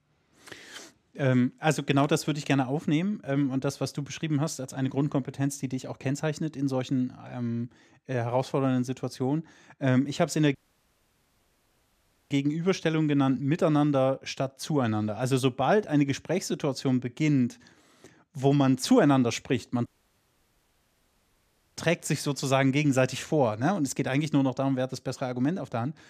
Also genau das würde ich gerne aufnehmen und das, was du beschrieben hast, als eine Grundkompetenz, die dich auch kennzeichnet in solchen ähm, herausfordernden Situationen. Ich habe es in der Gegenüberstellung genannt, miteinander statt zueinander. Also sobald eine Gesprächssituation beginnt, wo man zueinander spricht, man trägt sich sozusagen gegenseitig vor ne? und es geht eigentlich nur noch darum, wer hat das bessere Argument auf der Hand